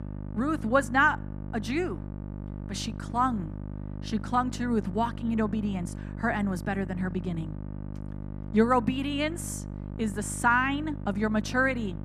Ruth was not a Jew, but she clung. She clung to Ruth, walking in obedience. Her end was better than her beginning. Your obedience is the sign of your maturity.